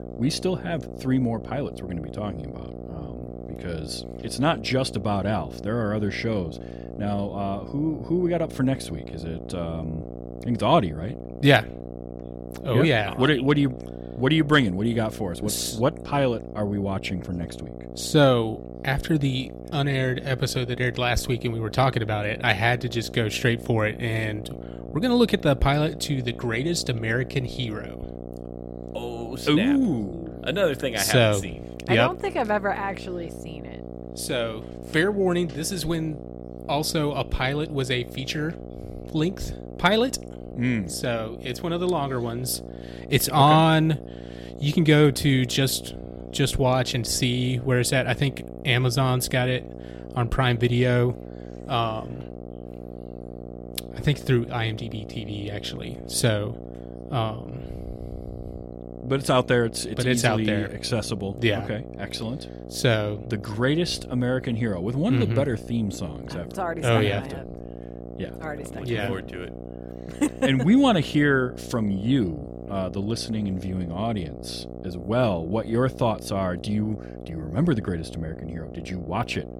We still have three more pilots we're going to be talking about um, because it's not just about Alf. There are other shows. Now, uh, who, who we got up for next week? Is it, um, I think it's Audie, right? Yeah. Oh, yeah. yeah. What, are, what, are you, what are you bringing? What do you got for us? What, what pilot are we watching for next week? So, after the unaired episode that aired last week and we were talking about it, I had to just go straight for it. And we're going to look at the pilot to The Greatest American Hero oh so another thing i so, haven't seen yep. i don't think i've ever actually seen it so fair warning this is when also a pilot was a feature length pilot mm. so it's one of the longer ones it's on okay. you can go to just just watch and see where it's at i think amazon's got it on prime video um, i think through imdb tv actually so um but it's out there. It's it's, it's easily out there. accessible. Yeah. Okay. Excellent. So the greatest American hero with one of mm-hmm. the better theme songs ever. It's Already stuck oh, yeah, in my have head. To, yeah. It's already I'm stuck. Forward yeah. To it. and we want to hear from you, uh, the listening and viewing audience as well. What your thoughts are? Do you do you remember the greatest American hero? Did you watch it